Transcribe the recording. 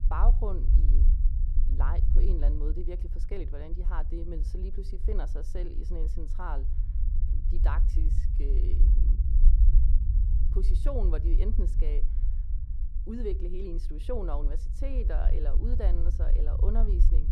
baggrund i leg på en eller anden måde. Det er virkelig forskelligt, hvordan de har det. Men så lige pludselig finder sig selv i sådan en central, didaktisk øh, position, hvor de enten skal udvikle hele institutioner og universiteter eller uddannelser, eller undervisning.